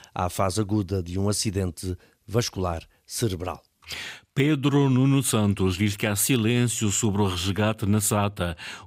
à fase aguda de um acidente vascular cerebral. Pedro Nuno Santos diz que há silêncio sobre o resgate na SATA.